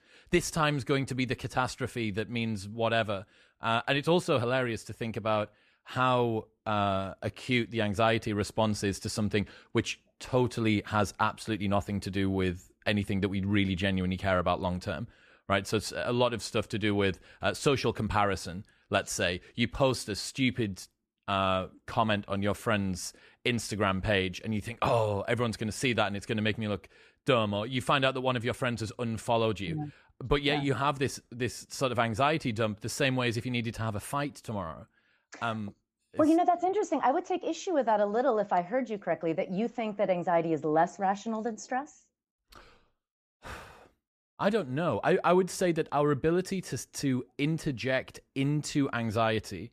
This time's going to be the catastrophe that means whatever. Uh, and it's also hilarious to think about how uh, acute the anxiety response is to something which totally has absolutely nothing to do with anything that we really genuinely care about long term. Right, so, it's a lot of stuff to do with uh, social comparison. Let's say you post a stupid uh, comment on your friend's Instagram page and you think, oh, everyone's going to see that and it's going to make me look dumb. Or you find out that one of your friends has unfollowed you. Yeah. But yet yeah. you have this, this sort of anxiety dump the same way as if you needed to have a fight tomorrow. Um, well, you know, that's interesting. I would take issue with that a little if I heard you correctly that you think that anxiety is less rational than stress. I don't know. I, I would say that our ability to to interject into anxiety,